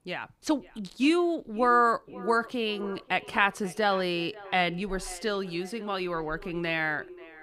yeah so you were working at Katz's Deli and you were still using while you were working there